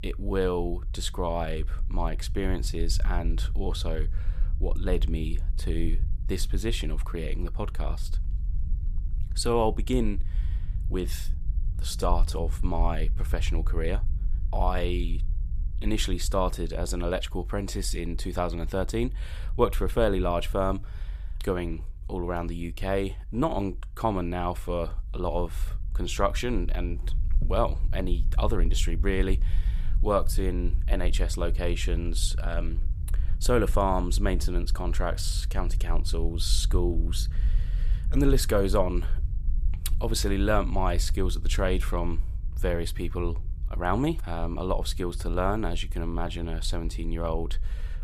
it will describe my experiences and also what led me to this position of creating the podcast. So, I'll begin with the start of my professional career. I initially started as an electrical apprentice in 2013. Worked for a fairly large firm going all around the UK. Not uncommon now for a lot of construction and, well, any other industry really. Worked in NHS locations, um, solar farms, maintenance contracts, county councils, schools, and the list goes on obviously learnt my skills of the trade from various people around me um, a lot of skills to learn as you can imagine a 17 year old